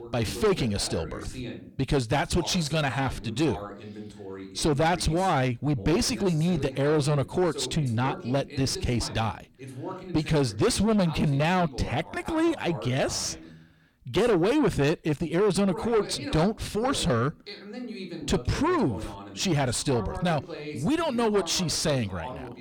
by faking a stillbirth because that's what she's going to have to do so that's why we basically need the arizona courts to not let this case die because this woman can now technically, I guess, get away with it if the Arizona courts don't force her to prove she had a stillbirth. Now, we don't know what she's saying right now.